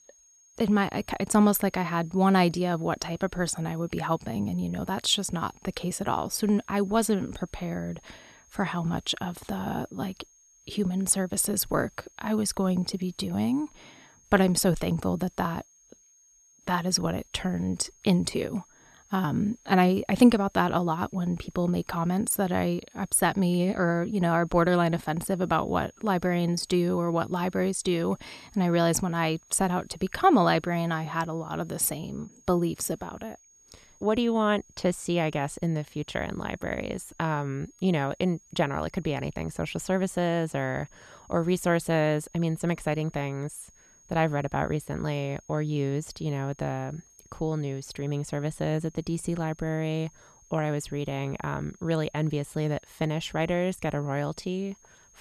in my it's almost like i had one idea of what type of person i would be helping and you know that's just not the case at all so i wasn't prepared for how much of the like human services work i was going to be doing but I'm so thankful that that that is what it turned into. Um, and I, I think about that a lot when people make comments that I upset me or, you know, are borderline offensive about what librarians do or what libraries do. And I realized when I set out to become a librarian, I had a lot of the same beliefs about it. What do you want to see, I guess, in the future in libraries? Um, you know, in general, it could be anything social services or or resources. I mean, some exciting things. That I've read about recently or used, you know, the cool new streaming services at the DC Library. Or I was reading um, really enviously that Finnish writers get a royalty